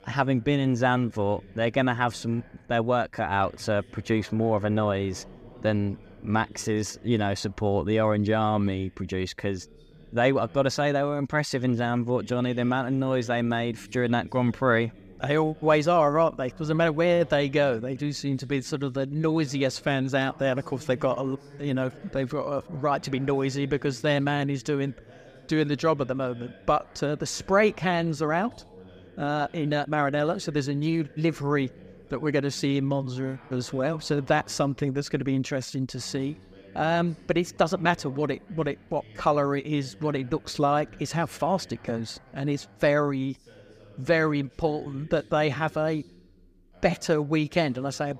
having been in Zandvoort, they're going to have some their work cut out to produce more of a noise than Max's, you know, support the orange army produced because they. I've got to say they were impressive in Zandvoort, Johnny. The amount of noise they made during that Grand Prix. They always are, aren't they? It doesn't matter where they go, they do seem to be sort of the noisiest fans out there. And of course, they've got a, you know, they've got a right to be noisy because their man is doing, doing the job at the moment. But uh, the spray cans are out uh, in uh, Marinella, so there's a new livery that we're going to see in Monza as well. So that's something that's going to be interesting to see. Um, but it doesn't matter what it, what it, what colour it is, what it looks like, It's how fast it goes, and it's very very important that they have a better weekend and i say a